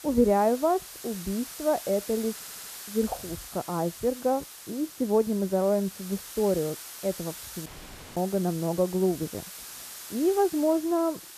Уверяю вас, убийство – это лишь верхушка айсберга, и сегодня мы зароемся в историю этого всего намного-намного глубже. И, возможно,